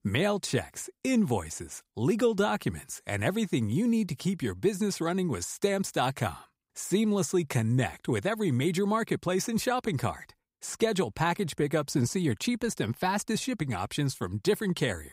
Mail checks, invoices, legal documents, and everything you need to keep your business running with Stamps.com seamlessly connect with every major marketplace and shopping cart. Schedule package pickups and see your cheapest and fastest shipping options from different